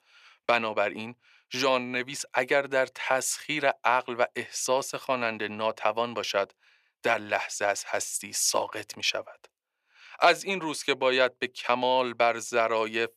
بنابراین جان نویس اگر در تسخیر عقل و احساس خواننده ناتوان باشد در لحظه از هستی ساقط می شود از این روز که باید به کمال بر زرایف